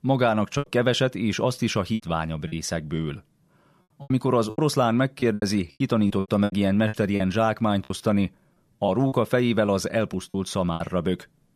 magának csak keveset és azt is a hitványabb részekből. Amikor az oroszlán megkérdezi, kitanította meg ilyen mester ilyen zsákmányt osztani, a róka fejével az elpusztult szamárra bök,